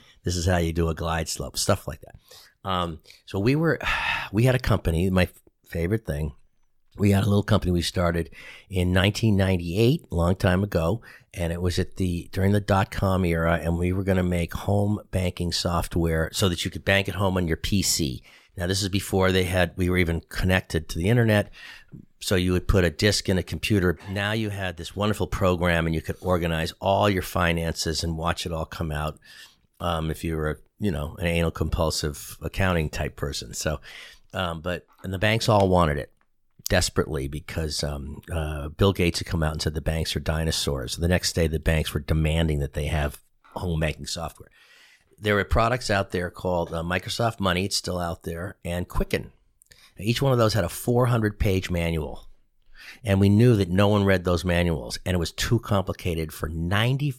This is how you do a glide slope, stuff like that. Um, so we were, we had a company, my favorite thing we had a little company we started in 1998 a long time ago and it was at the during the dot-com era and we were going to make home banking software so that you could bank at home on your pc now this is before they had we were even connected to the internet so you would put a disk in a computer now you had this wonderful program and you could organize all your finances and watch it all come out um, if you were you know an anal compulsive accounting type person so um, but and the banks all wanted it desperately because um, uh, Bill Gates had come out and said the banks are dinosaurs. The next day the banks were demanding that they have homemaking software. There were products out there called uh, Microsoft Money. It's still out there and Quicken. Now, each one of those had a 400 page manual. and we knew that no one read those manuals, and it was too complicated for